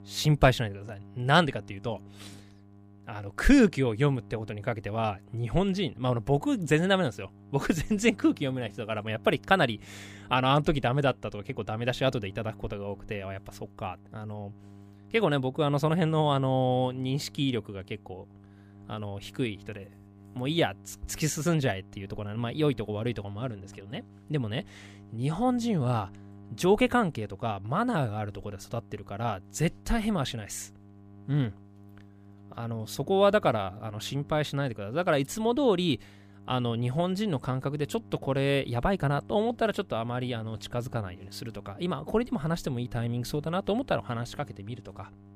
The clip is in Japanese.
心配しないでください。なんでかっていうと、あの、空気を読むってことにかけては、日本人、まあ僕、全然ダメなんですよ。僕、全然空気読めない人だから、やっぱりかなり、あの、あの時ダメだったとか、結構ダメ出し後でいただくことが多くて、やっぱそっか、あの、結構ね、僕、あの、その辺の、あの、認識力が結構、あの、低い人で。もういいや、突き進んじゃえっていうところなまあ、良いところ悪いところもあるんですけどね。でもね、日本人は、上下関係とか、マナーがあるところで育ってるから、絶対ヘマはしないです。うん。あの、そこはだから、あの心配しないでください。だから、いつも通り、あの、日本人の感覚で、ちょっとこれ、やばいかなと思ったら、ちょっとあまり、あの、近づかないようにするとか、今、これでも話してもいいタイミングそうだなと思ったら、話しかけてみるとか